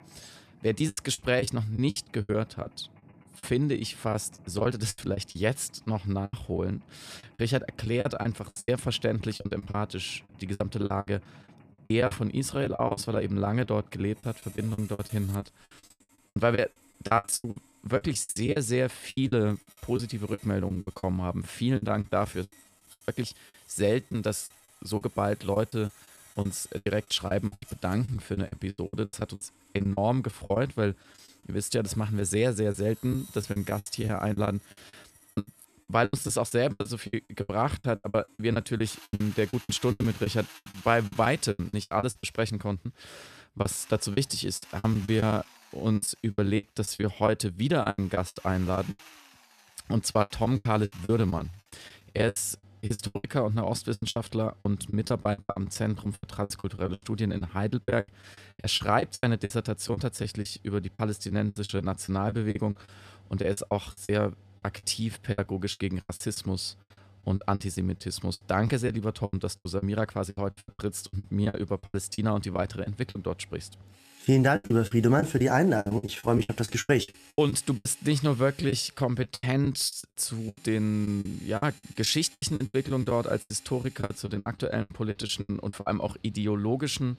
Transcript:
Wer dieses Gespräch noch nicht gehört hat, finde ich fast, sollte das vielleicht jetzt noch nachholen. Richard erklärt einfach sehr verständlich und empathisch die gesamte Lage eher von Israel aus, weil er eben lange dort gelebt hat, Verbindungen dorthin hat und weil wir dazu Wirklich sehr, sehr viele positive Rückmeldungen bekommen haben. Vielen Dank dafür. Es ist wirklich selten, dass so geballt Leute uns direkt schreiben und sich bedanken für eine Episode. Das hat uns enorm gefreut, weil ihr wisst ja, das machen wir sehr, sehr selten, dass wir einen Gast hierher einladen. Und weil uns das auch selber so viel gebracht hat, aber wir natürlich in der guten Stunde mit Richard bei weitem nicht alles besprechen konnten, was dazu wichtig ist, haben wir uns überlegt, dass wir heute wieder einen Gast einladen, und zwar Tom Khaled Würdemann. Er ist Historiker und Nahostwissenschaftler und Mitarbeiter am Zentrum für transkulturelle Studien in Heidelberg. Er schreibt seine Dissertation tatsächlich über die palästinensische Nationalbewegung und er ist auch sehr aktiv pädagogisch gegen Rassismus und Antisemitismus. Danke sehr lieber Tom, dass du Samira quasi heute vertrittst und mit mir über Palästina und die weitere Entwicklung dort sprichst. Vielen Dank lieber Friedemann für die Einladung. Ich freue mich auf das Gespräch. Und du bist nicht nur wirklich kompetent zu den ja, geschichtlichen Entwicklungen dort als Historiker zu den aktuellen politischen und vor allem auch ideologischen